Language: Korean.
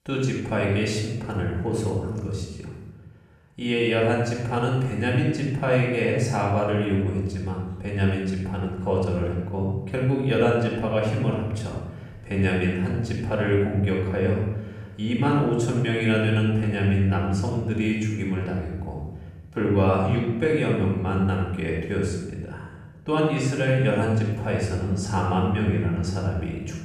지파에게 심판을 호소한 것이지요. 이에 열한 지파는 베냐민 지파에게 사과를 요구했지만 베냐민 지파는 거절을 했고 결국 열한 지파가 힘을 합쳐 베냐민 한 지파를 공격하여 2만 5천명이나 되는 베냐민 남성들이 죽임을 당했고 불과 600여명만 남게 되었습니다. 또한 이스라엘 11지파에서는 4만 명이라는 사람이